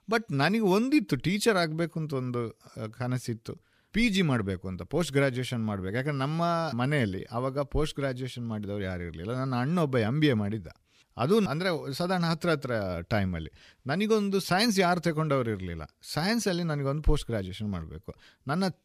but ನನಗೆ ಒಂದಿತ್ತು teacher ಆಗಬೇಕು ಅಂತ ಒಂದು ಕನಸಿತ್ತು ಪಿ ಜಿ ಮಾಡಬೇಕು ಅಂತ ಪೋಸ್ಟ್ ಗ್ರ್ಯಾಜುಯೇಷನ್ ಮಾಡ್ಬೇಕು ಯಾಕಂದರೆ ನಮ್ಮ ಮನೆಯಲ್ಲಿ ಆವಾಗ ಪೋಸ್ಟ್ ಗ್ರಾಜ್ಯುಯೇಷನ್ ಮಾಡಿದವರು ಯಾರು ಇರಲಿಲ್ಲ ನನ್ನ ಅಣ್ಣ ಒಬ್ಬ ಬಿ ಎ ಮಾಡಿದ್ದ ಅದು ಅಂದರೆ ಸಾಧಾರಣ ಹತ್ರ ಹತ್ರ ಟೈಮಲ್ಲಿ ನನಗೊಂದು ಸೈನ್ಸ್ ಯಾರು ತಗೊಂಡವ್ರು ಇರಲಿಲ್ಲ ಸೈನ್ಸಲ್ಲಿ ನನಗೊಂದು ಪೋಸ್ಟ್ ಗ್ರಾಜುಯೇಷನ್ ಮಾಡಬೇಕು ನನ್ನ